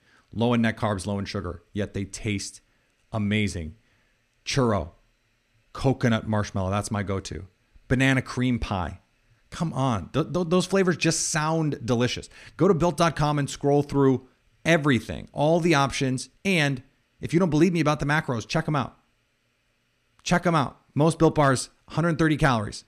low in net carbs, low in sugar, yet they taste amazing. Churro, coconut marshmallow. That's my go to. Banana cream pie. Come on. Th- th- those flavors just sound delicious. Go to built.com and scroll through everything all the options and if you don't believe me about the macros check them out check them out most built bars 130 calories